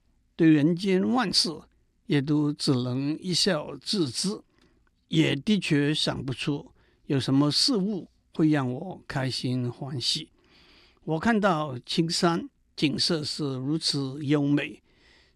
，对人间万事，也都只能一笑置之，也的确想不出有什么事物会让我开心欢喜。我看到青山景色是如此优美。